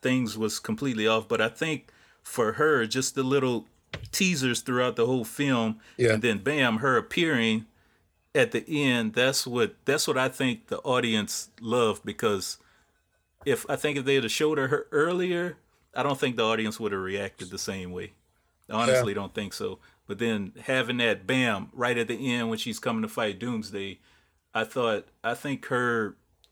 things was completely off. But I think for her, just the little teasers throughout the whole film yeah. and then bam, her appearing at the end, that's what that's what I think the audience loved because if I think if they had showed her earlier, I don't think the audience would have reacted the same way. I honestly yeah. don't think so. But then having that bam right at the end when she's coming to fight Doomsday, I thought I think her